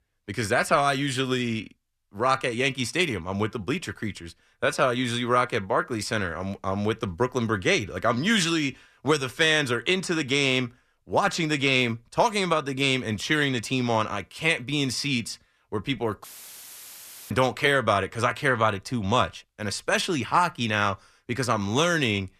because that's how I usually rock at Yankee Stadium. I'm with the Bleacher creatures. That's how I usually rock at Barkley Center. I'm I'm with the Brooklyn Brigade. Like I'm usually where the fans are into the game, watching the game, talking about the game, and cheering the team on. I can't be in seats where people are clueless and don't care about it because I care about it too much. And especially hockey now. Because I'm learning